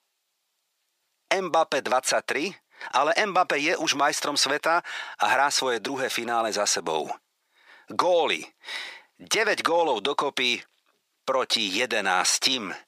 Mbappé 23, ale Mbappé je už majstrom sveta a hrá svoje druhé finále za sebou. Góly. 9 gólov dokopy proti 11. Tím